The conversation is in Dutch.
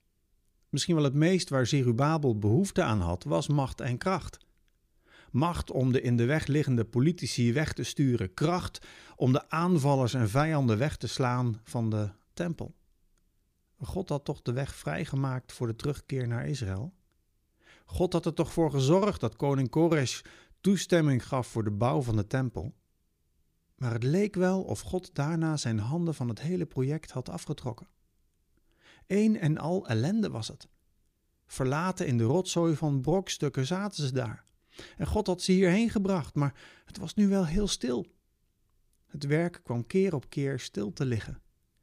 Misschien wel het meest waar Zerubabel behoefte aan had, was macht en kracht. Macht om de in de weg liggende politici weg te sturen. Kracht om de aanvallers en vijanden weg te slaan van de tempel. God had toch de weg vrijgemaakt voor de terugkeer naar Israël? God had er toch voor gezorgd dat koning Koresh toestemming gaf voor de bouw van de tempel? Maar het leek wel of God daarna zijn handen van het hele project had afgetrokken. Een en al ellende was het. Verlaten in de rotzooi van brokstukken zaten ze daar. En God had ze hierheen gebracht, maar het was nu wel heel stil. Het werk kwam keer op keer stil te liggen.